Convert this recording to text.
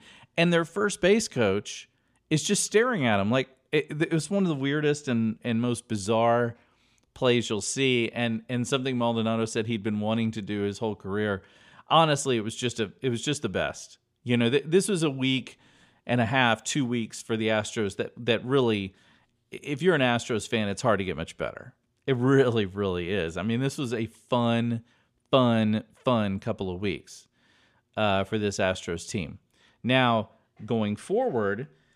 and their first base coach is just staring at him like it, it was one of the weirdest and, and most bizarre plays you'll see, and and something Maldonado said he'd been wanting to do his whole career. Honestly, it was just a, it was just the best. You know, th- this was a week and a half, two weeks for the Astros that that really, if you're an Astros fan, it's hard to get much better. It really, really is. I mean, this was a fun, fun, fun couple of weeks uh, for this Astros team. Now going forward.